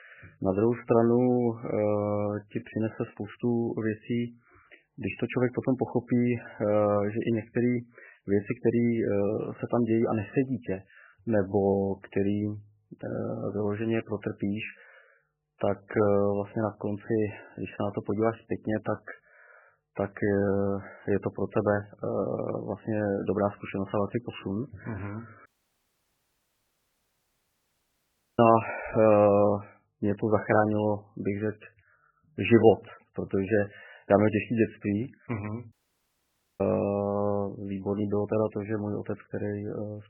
na druhou stranu, e, ti přinese spoustu věcí. Když to člověk potom pochopí, e, že i některé věci, které e, se tam dějí a nesedí tě, nebo které e, vyloženě protrpíš, tak e, vlastně na konci, když se na to podíváš zpětně, tak tak e, je to pro tebe e, vlastně dobrá zkušenost a velký posun. potrobna, e, mě to zachránilo, bych řekl, život, protože já měl těžké dětství mm-hmm. e, výborný bylo teda to, že můj otec, který e,